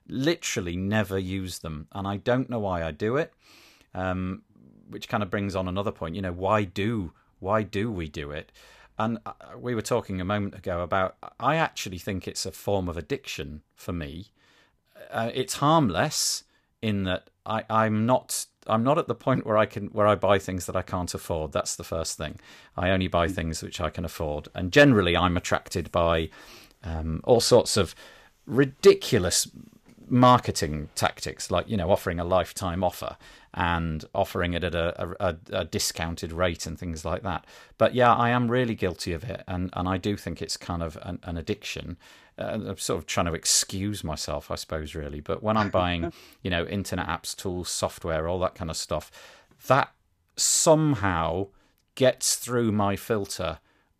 literally never use them and i don't know why i do it um which kind of brings on another point you know why do why do we do it and we were talking a moment ago about. I actually think it's a form of addiction for me. Uh, it's harmless in that I, I'm not. I'm not at the point where I can where I buy things that I can't afford. That's the first thing. I only buy things which I can afford. And generally, I'm attracted by um, all sorts of ridiculous marketing tactics, like you know, offering a lifetime offer and offering it at a, a, a discounted rate and things like that. But yeah, I am really guilty of it. And, and I do think it's kind of an, an addiction. Uh, I'm sort of trying to excuse myself, I suppose, really. But when I'm buying, you know, internet apps, tools, software, all that kind of stuff, that somehow gets through my filter